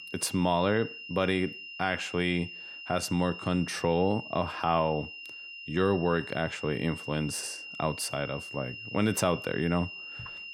it's smaller, but it actually has more control of how your work actually influence outside of like when it's out there, you know.